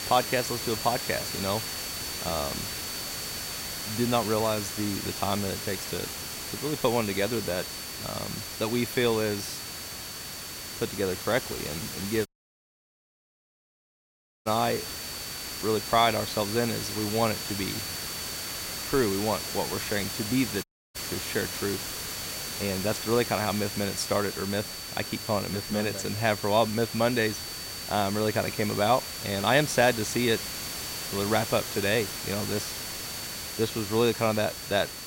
podcast let's do a podcast you know um, did not realize the the time that it takes to to really put one together that um that we feel is put together correctly and and gives and I really pride ourselves in is we want it to be true we want what we're sharing to be the truth to share truth and that's really kind of how myth minutes started or myth I keep calling it myth minutes and have for a while myth mondays um really kind of came about and I am sad to see it really wrap up today you know this this was really kind of that, that